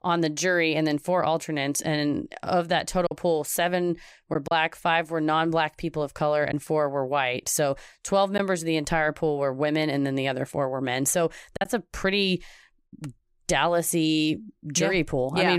on the jury, and then four alternates. And of that total pool, seven were black, five were non-black people of color, and four were white. So, twelve members of the entire pool were women, and then the other four were men. So, that's a pretty Dallasy yeah. jury pool. Yeah. I mean,